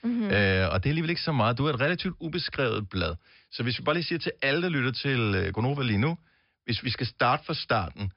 Æ, og det er alligevel ikke så meget. Du er et relativt ubeskrevet blad. Så hvis vi bare lige siger til alle, der lytter til Gonova øh, lige nu. Hvis vi skal starte fra starten,